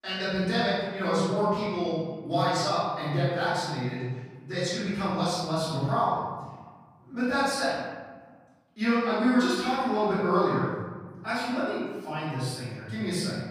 And the pandemic, you know, as more people wise up and get vaccinated, that's going to become less and less of a problem. But that said, you know, we were just talking a little bit earlier. Actually, let me find this thing here. Give me a second.